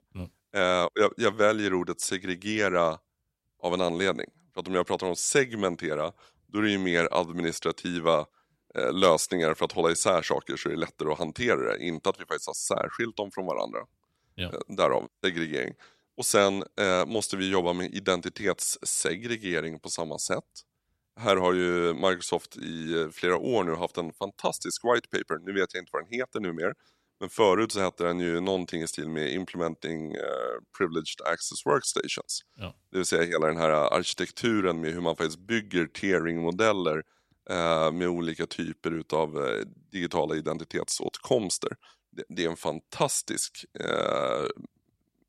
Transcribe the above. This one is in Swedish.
Ja. Jag väljer ordet segregera av en anledning. För om jag pratar om segmentera då är det ju mer administrativa eh, lösningar för att hålla isär saker så är det är lättare att hantera det. Inte att vi faktiskt har särskilt dem från varandra. Ja. Därav segregering. Och sen eh, måste vi jobba med identitetssegregering på samma sätt. Här har ju Microsoft i flera år nu haft en fantastisk white paper. Nu vet jag inte vad den heter mer men förut så hette den ju någonting i stil med Implementing uh, Privileged Access Workstations. Ja. Det vill säga hela den här arkitekturen med hur man faktiskt bygger tearing-modeller uh, med olika typer av uh, digitala identitetsåtkomster. Det, det är en fantastisk